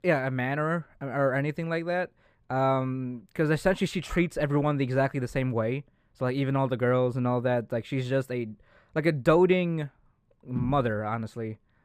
yeah a manner or, or anything like that because um, essentially she treats everyone the, exactly the same way so like even all the girls and all that like she's just a like a doting mother honestly